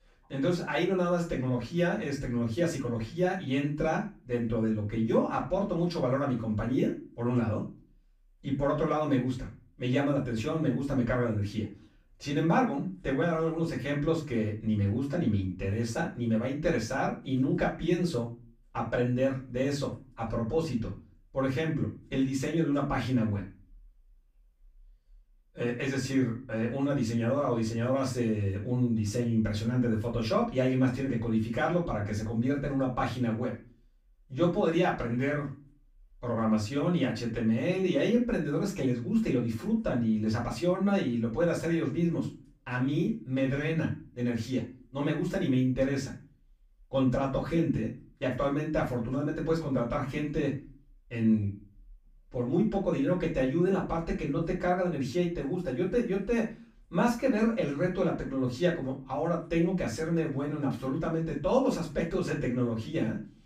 Entonces ahí no nada más es tecnología, es tecnología, psicología y entra dentro de lo que yo aporto mucho valor a mi compañía, por un lado, y por otro lado me gusta. Me llama la atención, me gusta, me carga la energía. Sin embargo, te voy a dar algunos ejemplos que ni me gusta, ni me interesa, ni me va a interesar y nunca pienso aprender de eso a propósito. Por ejemplo, el diseño de una página web. Eh, es decir, eh, una diseñadora o diseñador hace un diseño impresionante de Photoshop y alguien más tiene que codificarlo para que se convierta en una página web. Yo podría aprender programación y HTML y hay emprendedores que les gusta y lo disfrutan y les apasiona y lo pueden hacer ellos mismos. A mí me drena de energía. No me gusta ni me interesa. Contrato gente y actualmente afortunadamente puedes contratar gente en por muy poco dinero, que te ayude en la parte que no te carga de energía y te gusta. Yo te, yo te, más que ver el reto de la tecnología, como ahora tengo que hacerme bueno en absolutamente todos los aspectos de tecnología,